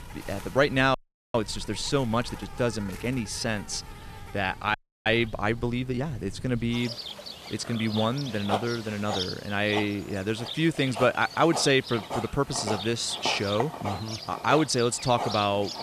at the, right now. It's just there's so much that just doesn't make any sense that i i believe that yeah it's gonna be it's gonna be one then another then another and i yeah there's a few things but i, I would say for for the purposes of this show mm-hmm. uh, i would say let's talk about